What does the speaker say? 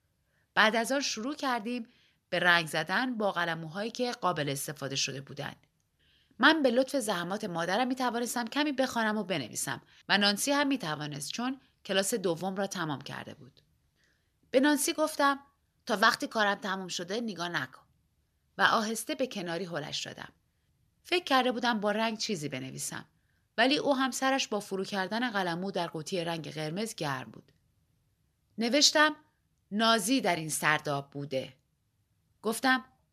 بعد از آن شروع کردیم به رنگ زدن با قلموهایی که قابل استفاده شده بودند. من به لطف زحمات مادرم می توانستم کمی بخوانم و بنویسم و نانسی هم می توانست چون کلاس دوم را تمام کرده بود. به نانسی گفتم تا وقتی کارم تمام شده نگاه نکن و آهسته به کناری هلش دادم. فکر کرده بودم با رنگ چیزی بنویسم ولی او همسرش با فرو کردن قلمو در قوطی رنگ قرمز گرم بود نوشتم نازی در این سرداب بوده گفتم